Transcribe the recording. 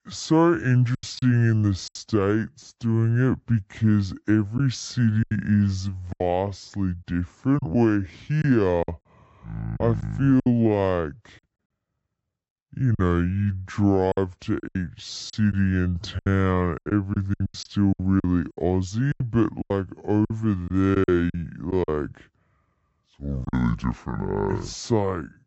so interesting in the states doing it because every city is vastly different. Where here, mm. I feel like you know, you drive to each city and town, everything's still really Aussie, but like over there, you, like it's all really different, eh. It's like